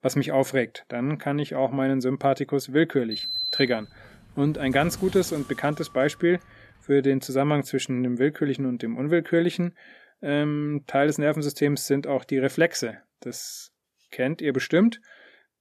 was mich aufregt. Dann kann ich auch meinen Sympathikus willkürlich triggern. Und ein ganz gutes und bekanntes Beispiel für den Zusammenhang zwischen dem willkürlichen und dem unwillkürlichen ähm, Teil des Nervensystems sind auch die Reflexe. Das kennt ihr bestimmt.